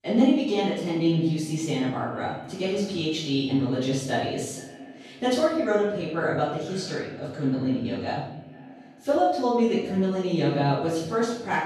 and then he began attending UC Santa Barbara to get his PhD in religious studies. That's where he wrote a paper about the history of Kundalini Yoga. Philip told me that Kundalini Yoga was first